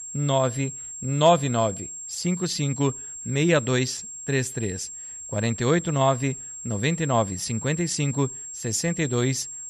999 55 6233, dois